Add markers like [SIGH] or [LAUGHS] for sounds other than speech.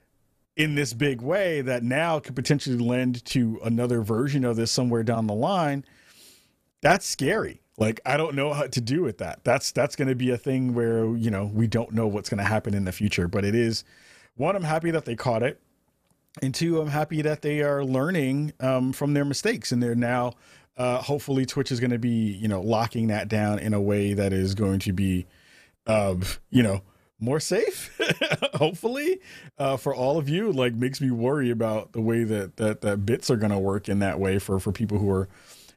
in this big way that now could potentially lend to another version of this somewhere down the line, that's scary like i don't know how to do with that that's that's going to be a thing where you know we don't know what's going to happen in the future but it is one i'm happy that they caught it and two i'm happy that they are learning um, from their mistakes and they're now uh, hopefully twitch is going to be you know locking that down in a way that is going to be uh, you know more safe [LAUGHS] hopefully uh, for all of you like makes me worry about the way that that that bits are going to work in that way for for people who are